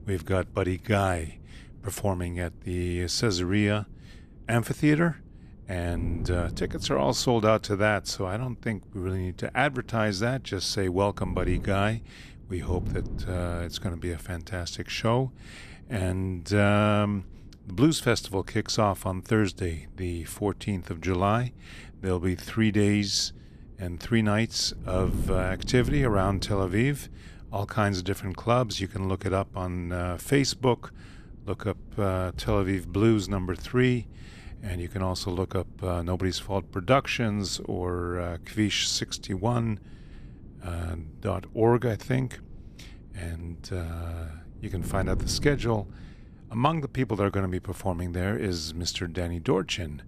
we've got Buddy Guy performing at the Caesarea Amphitheater. And uh, tickets are all sold out to that. So I don't think we really need to advertise that. Just say, Welcome, Buddy Guy. We hope that uh, it's going to be a fantastic show. And. Um, the Blues Festival kicks off on Thursday, the 14th of July. There'll be three days and three nights of uh, activity around Tel Aviv, all kinds of different clubs. You can look it up on uh, Facebook. Look up uh, Tel Aviv Blues number three. And you can also look up uh, Nobody's Fault Productions or uh, Kvish61.org, uh, I think. And uh, you can find out the schedule. Among the people that are going to be performing there is Mr. Danny Dorchin,